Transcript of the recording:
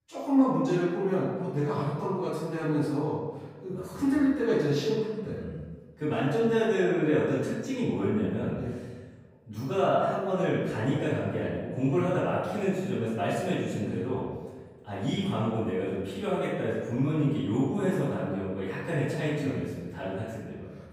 조금만 문제를 꼬면 어~ 내가 알았던 것 같은데 하면서 맞습니다. 흔들릴 때가 있잖아요 시험 풀때그 음. 만점자들의 어떤 특징이 뭐였냐면 예. 누가 학원을 가니까 간게 아니고 공부를 음. 하다 막히는 지점에서 말씀해 주신 네. 대로 아, 이 과목은 내가 좀 필요하겠다 해서 부모님께 요구해서 간 경우가 약간의 차이점이었습니다. 네. 다른 학생들과는.